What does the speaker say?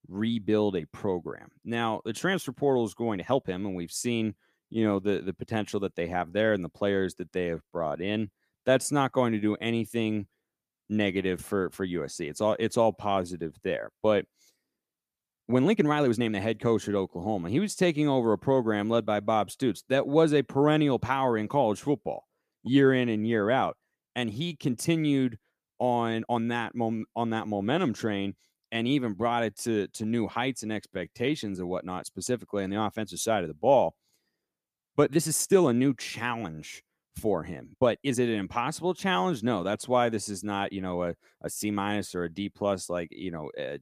rebuild a program. Now the transfer portal is going to help him, and we've seen, you know, the the potential that they have there and the players that they have brought in. That's not going to do anything negative for for USC. It's all it's all positive there. But when lincoln riley was named the head coach at oklahoma he was taking over a program led by bob stutz that was a perennial power in college football year in and year out and he continued on on that mom, on that momentum train and even brought it to, to new heights and expectations and whatnot specifically on the offensive side of the ball but this is still a new challenge for him but is it an impossible challenge no that's why this is not you know a, a c minus or a d plus like you know a